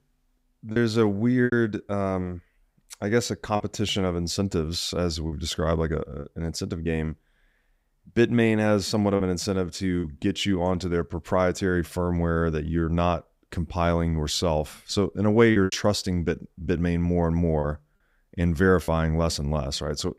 there's a weird um I guess a competition of incentives as we've described like a an incentive game. Bitmain has somewhat of an incentive to get you onto their proprietary firmware that you're not Compiling yourself, so in a way, you're trusting Bit Bitmain more and more, and verifying less and less, right? So